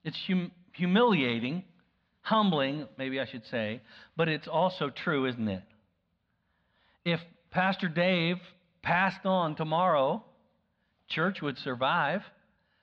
It's hum- humiliating, humbling, maybe I should say, but it's also true, isn't it? If Pastor Dave passed on tomorrow, church would survive